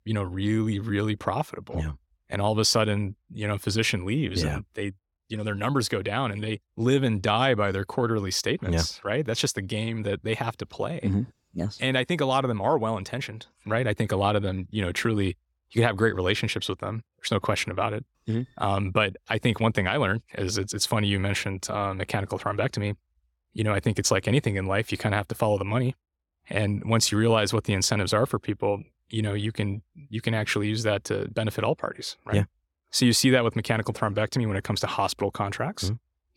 you know really really profitable, and all of a sudden you know physician leaves. Yeah. you know their numbers go down and they live and die by their quarterly statements yes. right that's just the game that they have to play mm-hmm. yes. and i think a lot of them are well-intentioned right i think a lot of them you know truly you can have great relationships with them there's no question about it mm-hmm. um, but i think one thing i learned is it's, it's funny you mentioned um, mechanical thrombectomy you know i think it's like anything in life you kind of have to follow the money and once you realize what the incentives are for people you know you can you can actually use that to benefit all parties right yeah. So you see that with mechanical thrombectomy when it comes to hospital contracts. Mm-hmm.